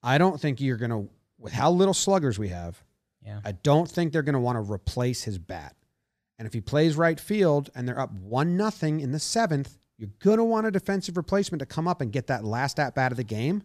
i don't think you're going to, with how little sluggers we have, yeah. i don't think they're going to want to replace his bat. And if he plays right field, and they're up one nothing in the seventh, you're gonna want a defensive replacement to come up and get that last at bat of the game.